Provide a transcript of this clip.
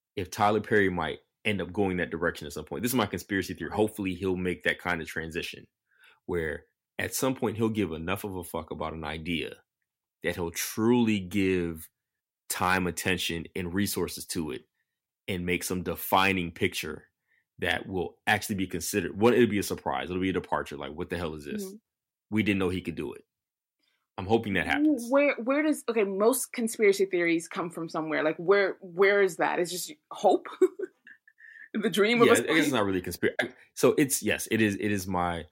if Tyler Perry might end up going that direction at some point. This is my conspiracy theory. Hopefully, he'll make that kind of transition where at some point he'll give enough of a fuck about an idea that he'll truly give time, attention and resources to it and make some defining picture that will actually be considered what well, it'll be a surprise. It'll be a departure like what the hell is this? Mm-hmm. We didn't know he could do it. I'm hoping that happens. Where where does okay, most conspiracy theories come from somewhere. Like where where is that? It's just hope. the dream of it. It is not really a conspiracy. So it's yes, it is it is my